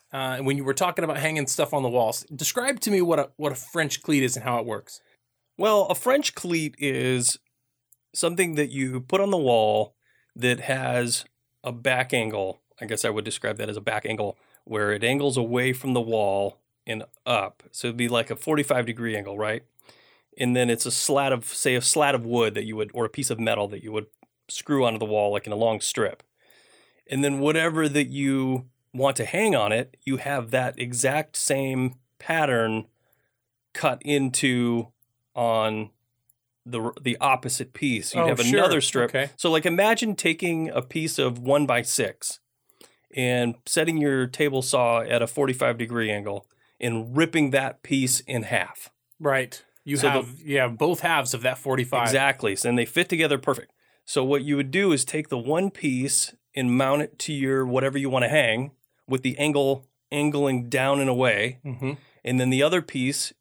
uh, when you were talking about hanging stuff on the walls, describe to me what a what a French cleat is and how it works. Well, a French cleat is something that you put on the wall that has a back angle. I guess I would describe that as a back angle where it angles away from the wall and up. So it'd be like a forty-five degree angle, right? And then it's a slat of say a slat of wood that you would or a piece of metal that you would screw onto the wall like in a long strip, and then whatever that you want to hang on it you have that exact same pattern cut into on the the opposite piece you oh, have sure. another strip okay so like imagine taking a piece of one by six and setting your table saw at a 45 degree angle and ripping that piece in half right you so have, the, you have both halves of that 45 exactly so and they fit together perfect so what you would do is take the one piece and mount it to your whatever you want to hang. With the angle angling down and away, mm-hmm. and then the other piece